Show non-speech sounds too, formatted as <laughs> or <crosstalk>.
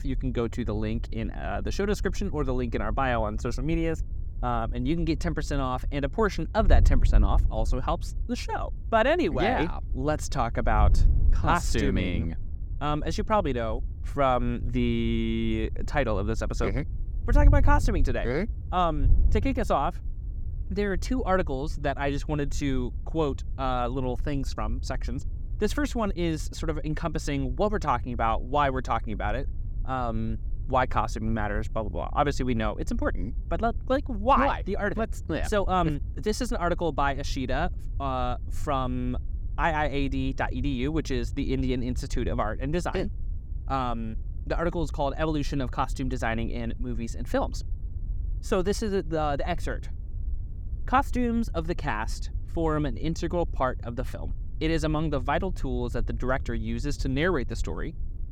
you can go to the link in uh, the show description or the link in our bio on social medias, um, and you can get 10% off. And a portion of that 10% off also helps the show. But anyway, yeah. let's talk about costuming. costuming. Um, as you probably know from the title of this episode, mm-hmm. we're talking about costuming today. Mm-hmm. Um, to kick us off, there are two articles that I just wanted to quote uh, little things from, sections. This first one is sort of encompassing what we're talking about, why we're talking about it, um, why costume matters, blah, blah, blah. Obviously, we know it's important, but let, like why? why? The article. Let's, yeah. So, um, <laughs> this is an article by Ashida uh, from IIAD.edu, which is the Indian Institute of Art and Design. Mm-hmm. Um, the article is called Evolution of Costume Designing in Movies and Films. So, this is the, the excerpt Costumes of the cast form an integral part of the film. It is among the vital tools that the director uses to narrate the story.